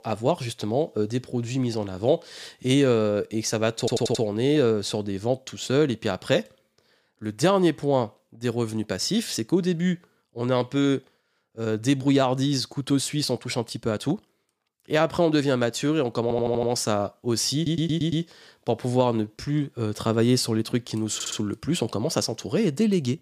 avoir justement euh, des produits mis en avant et que euh, ça va tourner euh, sur des ventes tout seul. Et puis après, le dernier point des revenus passifs, c'est qu'au début, on est un peu euh, débrouillardise, couteau suisse, on touche un petit peu à tout. Et après, on devient mature et on commence à aussi, pour pouvoir ne plus euh, travailler sur les trucs qui nous saoulent le plus, on commence à s'entourer et déléguer.